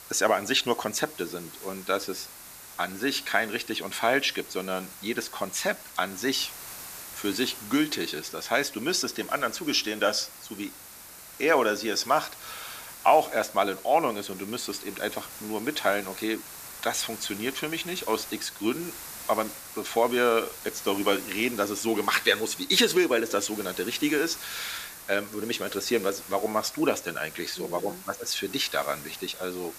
es aber an sich nur Konzepte sind und dass es an sich kein richtig und falsch gibt, sondern jedes Konzept an sich für sich gültig ist. Das heißt, du müsstest dem anderen zugestehen, dass so wie er oder sie es macht auch erstmal in Ordnung ist und du müsstest eben einfach nur mitteilen, okay, das funktioniert für mich nicht aus X Gründen. Aber bevor wir jetzt darüber reden, dass es so gemacht werden muss, wie ich es will, weil es das sogenannte Richtige ist, würde mich mal interessieren, was, warum machst du das denn eigentlich so? Mhm. Warum, was ist für dich daran wichtig? Also